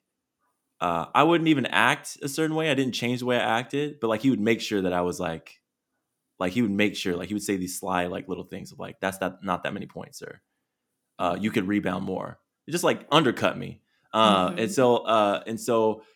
uh, I wouldn't even act a certain way. I didn't change the way I acted, but like he would make sure that I was like like he would make sure like he would say these sly like little things of like that's that not that many points, sir. uh, you could rebound more. It just like undercut me. uh mm-hmm. and so uh and so